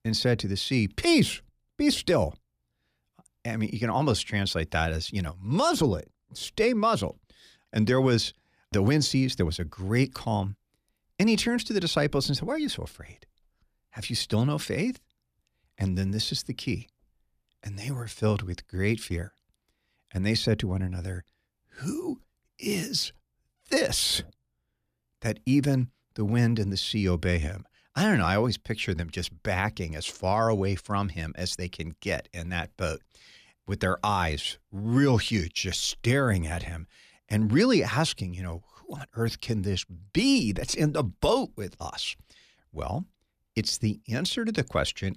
and said to the sea, "Peace, be still." I mean, you can almost translate that as you know, muzzle it, stay muzzled. And there was the wind ceased. There was a great calm. And he turns to the disciples and said, "Why are you so afraid? Have you still no faith?" And then this is the key. And they were filled with great fear, and they said to one another. Who is this that even the wind and the sea obey him? I don't know. I always picture them just backing as far away from him as they can get in that boat with their eyes real huge, just staring at him and really asking, you know, who on earth can this be that's in the boat with us? Well, it's the answer to the question